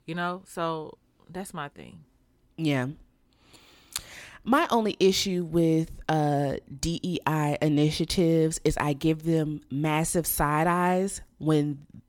you know? So, that's my thing. Yeah. My only issue with uh, DEI initiatives is I give them massive side eyes when